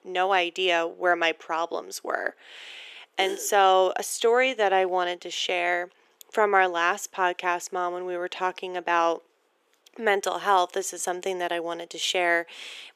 no idea where my problems were. And so a story that I wanted to share from our last podcast mom when we were talking about mental health this is something that i wanted to share